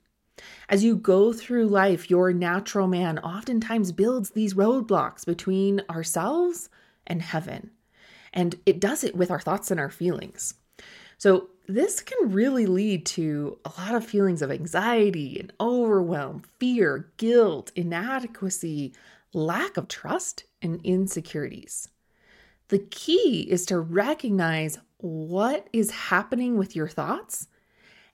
As you go through life, your natural man oftentimes builds these roadblocks between ourselves and heaven. And it does it with our thoughts and our feelings. So, this can really lead to a lot of feelings of anxiety and overwhelm, fear, guilt, inadequacy lack of trust and insecurities the key is to recognize what is happening with your thoughts